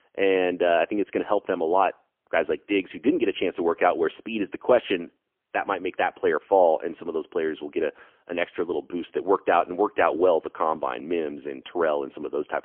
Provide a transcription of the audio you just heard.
and uh, I think it's going to help them a lot guys like Diggs who didn't get a chance to work out where speed is the question that might make that player fall and some of those players will get a, an extra little boost that worked out and worked out well the combine Mims and Terrell and some of those